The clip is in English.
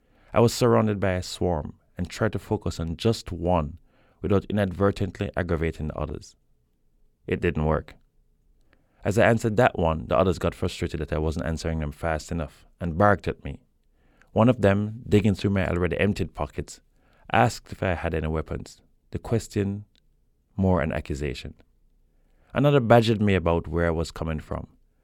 I was surrounded by a swarm and tried to focus on just one without inadvertently aggravating the others. It didn't work. As I answered that one, the others got frustrated that I wasn't answering them fast enough and barked at me. One of them, digging through my already emptied pockets, asked if I had any weapons. The question more an accusation. Another badgered me about where I was coming from,